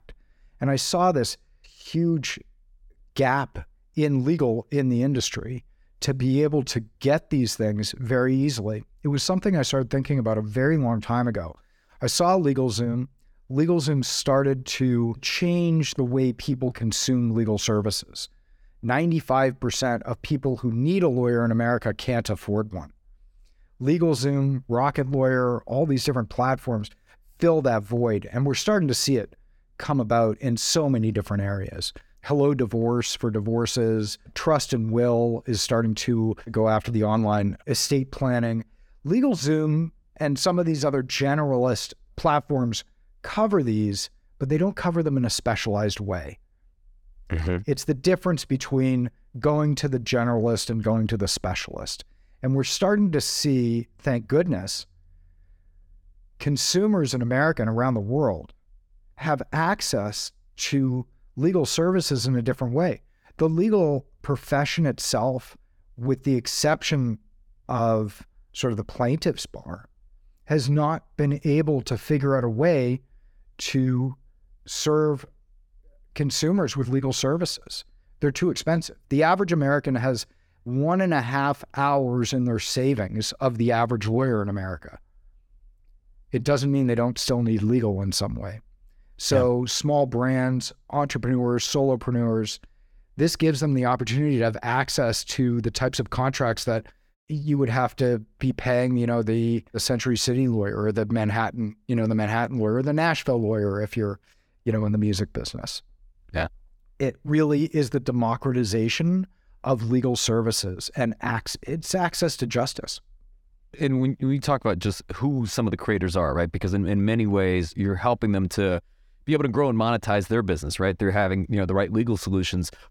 And I saw this huge gap in legal in the industry to be able to get these things very easily. It was something I started thinking about a very long time ago. I saw LegalZoom. LegalZoom started to change the way people consume legal services. 95% of people who need a lawyer in America can't afford one. LegalZoom, Rocket Lawyer, all these different platforms fill that void. And we're starting to see it come about in so many different areas. Hello, divorce for divorces. Trust and Will is starting to go after the online estate planning. LegalZoom. And some of these other generalist platforms cover these, but they don't cover them in a specialized way. Mm-hmm. It's the difference between going to the generalist and going to the specialist. And we're starting to see, thank goodness, consumers in America and around the world have access to legal services in a different way. The legal profession itself, with the exception of sort of the plaintiff's bar, has not been able to figure out a way to serve consumers with legal services. They're too expensive. The average American has one and a half hours in their savings of the average lawyer in America. It doesn't mean they don't still need legal in some way. So, yeah. small brands, entrepreneurs, solopreneurs, this gives them the opportunity to have access to the types of contracts that. You would have to be paying, you know, the, the Century City lawyer, or the Manhattan, you know, the Manhattan lawyer, or the Nashville lawyer, if you're, you know, in the music business. Yeah, it really is the democratization of legal services and acts, It's access to justice. And when, when you talk about just who some of the creators are, right? Because in, in many ways, you're helping them to. Be able to grow and monetize their business, right? They're having you know the right legal solutions.